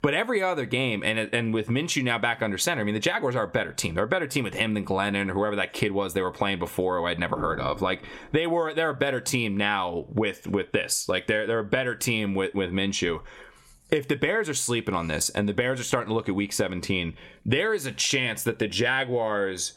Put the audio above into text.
But every other game, and and with Minshew now back under center, I mean the Jaguars are a better team. They're a better team with him than Glennon or whoever that kid was they were playing before, who I'd never heard of. Like they were, they're a better team now with with this. Like they're they're a better team with with Minshew. If the Bears are sleeping on this, and the Bears are starting to look at Week 17, there is a chance that the Jaguars.